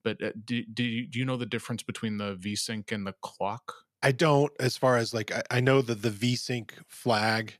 but uh, do do you, do you know the difference between the v-sync and the clock i don't as far as like i, I know that the v-sync flag